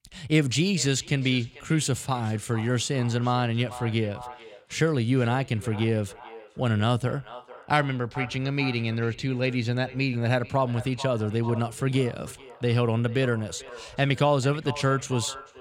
If Jesus can be crucified for your sins and mine and yet forgive, surely you and I can forgive one another. I remember preaching a meeting, and there were two ladies in that meeting that had a problem with each other. They would not forgive, they held on to bitterness. And because of it, the church was